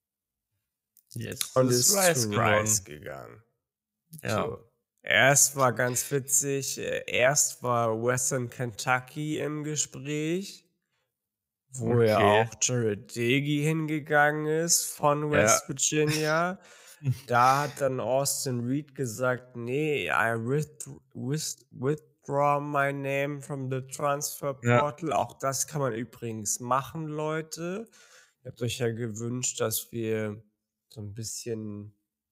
Jetzt und ist es zu Rice gegangen. Ja. Also, erst war ganz witzig, erst war Western Kentucky im Gespräch, wo okay. ja auch Jared Deggie hingegangen ist von West ja. Virginia. Da hat dann Austin Reed gesagt, nee, I with, with, withdraw my name from the transfer portal. Ja. Auch das kann man übrigens machen, Leute. Ich habt euch ja gewünscht, dass wir so ein bisschen